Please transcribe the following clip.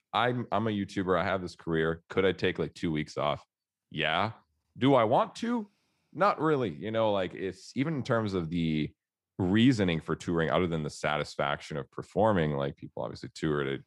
I'm, I'm a youtuber i have this career could i take like two weeks off yeah do i want to not really you know like it's even in terms of the reasoning for touring other than the satisfaction of performing like people obviously tour to